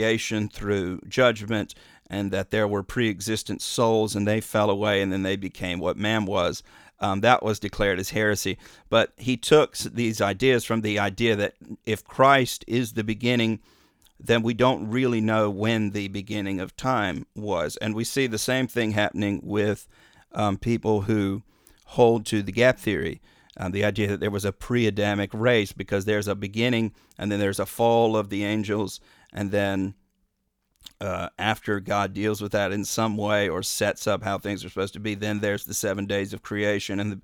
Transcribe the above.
through judgment. And that there were pre existent souls and they fell away and then they became what man was. Um, that was declared as heresy. But he took these ideas from the idea that if Christ is the beginning, then we don't really know when the beginning of time was. And we see the same thing happening with um, people who hold to the gap theory uh, the idea that there was a pre Adamic race because there's a beginning and then there's a fall of the angels and then. Uh, after God deals with that in some way or sets up how things are supposed to be, then there's the seven days of creation and the